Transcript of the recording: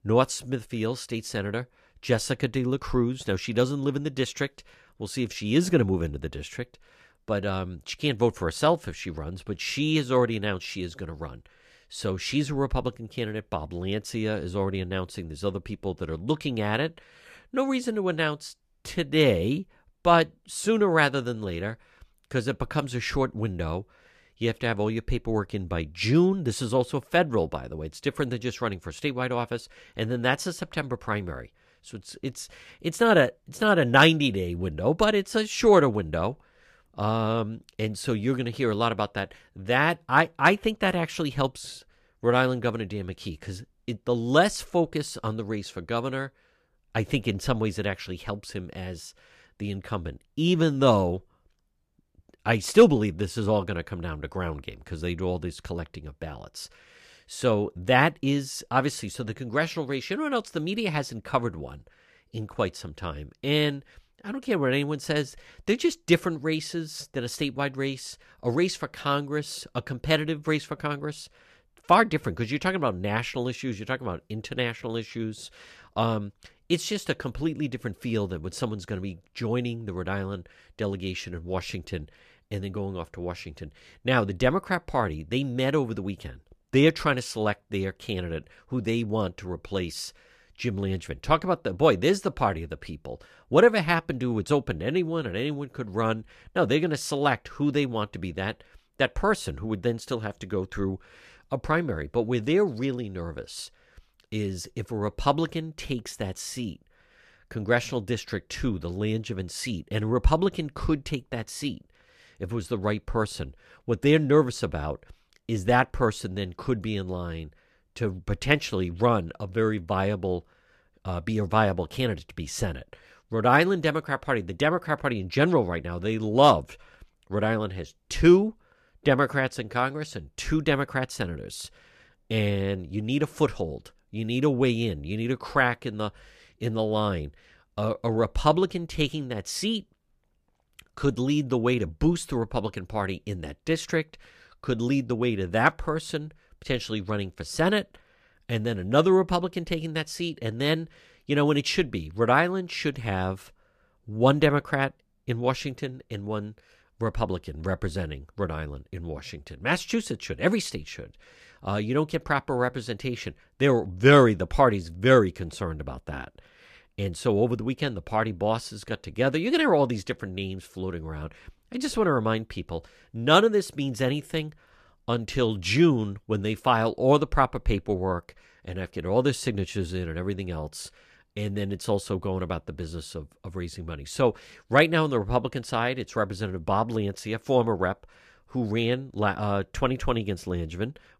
north smithfield state senator, jessica de la cruz. now, she doesn't live in the district. we'll see if she is going to move into the district. But um, she can't vote for herself if she runs, but she has already announced she is going to run. So she's a Republican candidate. Bob Lancia is already announcing there's other people that are looking at it. No reason to announce today, but sooner rather than later because it becomes a short window. You have to have all your paperwork in by June. This is also federal, by the way. It's different than just running for statewide office. And then that's a September primary. So it's, it's, it's not a 90 day window, but it's a shorter window um and so you're going to hear a lot about that that i i think that actually helps rhode island governor dan mckee because the less focus on the race for governor i think in some ways it actually helps him as the incumbent even though i still believe this is all going to come down to ground game because they do all this collecting of ballots so that is obviously so the congressional race anyone else the media hasn't covered one in quite some time and i don't care what anyone says they're just different races than a statewide race a race for congress a competitive race for congress far different because you're talking about national issues you're talking about international issues um, it's just a completely different feel that when someone's going to be joining the rhode island delegation in washington and then going off to washington now the democrat party they met over the weekend they're trying to select their candidate who they want to replace Jim Langevin. Talk about the boy, there's the party of the people. Whatever happened to it's open to anyone, and anyone could run. Now they're gonna select who they want to be that that person who would then still have to go through a primary. But where they're really nervous is if a Republican takes that seat, Congressional District 2, the Langevin seat, and a Republican could take that seat if it was the right person. What they're nervous about is that person then could be in line. To potentially run a very viable, uh, be a viable candidate to be Senate, Rhode Island Democrat Party, the Democrat Party in general right now they love. Rhode Island has two Democrats in Congress and two Democrat senators, and you need a foothold, you need a way in, you need a crack in the, in the line. A, a Republican taking that seat could lead the way to boost the Republican Party in that district, could lead the way to that person. Potentially running for Senate, and then another Republican taking that seat, and then, you know, when it should be, Rhode Island should have one Democrat in Washington and one Republican representing Rhode Island in Washington. Massachusetts should. Every state should. Uh, you don't get proper representation. They're very, the party's very concerned about that. And so over the weekend, the party bosses got together. You're going to hear all these different names floating around. I just want to remind people: none of this means anything until June when they file all the proper paperwork and have get all their signatures in and everything else and then it's also going about the business of, of raising money. So right now on the Republican side it's Representative Bob Lancy, a former rep, who ran uh 2020 against Langevin.